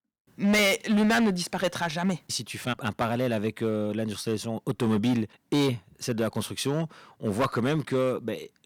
Mais l'humain ne disparaîtra jamais. Si tu fais un parallèle avec euh, l'industrie automobile et celle de la construction, on voit quand même que bah,